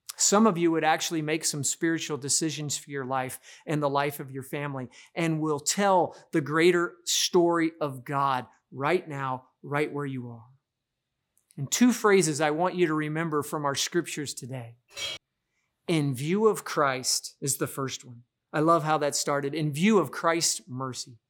some of you would actually make some spiritual decisions for your life and the life of your family and will tell the greater story of God right now, right where you are. And two phrases I want you to remember from our scriptures today. In view of Christ is the first one. I love how that started. In view of Christ's mercy.